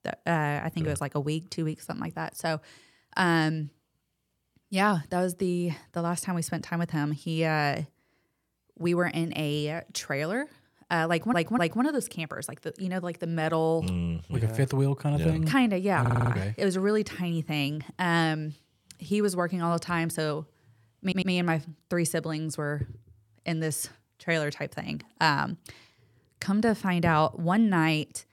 Uh, I think Good. it was like a week, two weeks, something like that. So um, yeah, that was the, the last time we spent time with him. He, uh, we were in a trailer. Uh, like one of those campers, like the, you know, like the metal, mm, like yeah. a fifth wheel kind of yeah. thing. Kind of, yeah. Okay. It was a really tiny thing. Um, he was working all the time. So me and my three siblings were in this trailer type thing. Um, come to find out, one night